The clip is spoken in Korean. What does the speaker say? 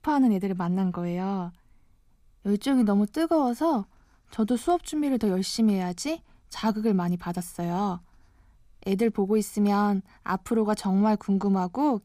하는 애들을 만난 거예요. 열정이 너무 뜨거워서 저도 수업 준비를 더 열심히 해야지 자극을 많이 받았어요. 애들 보고 있으면 앞으로가 정말 궁금하고